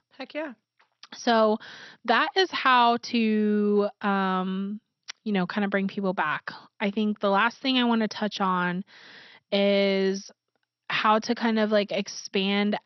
Heck yeah! So that is how to, um, you know, kind of bring people back. I think the last thing I want to touch on is how to kind of like expand